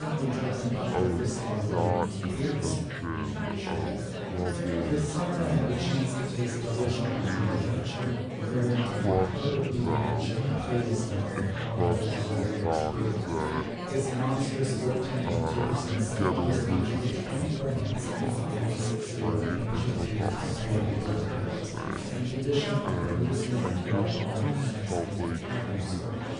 of that extension of rebels is how canaan has to trust them and trust the fact that uh, to get over this piece of his past right i thought that was really interesting and i just really felt like with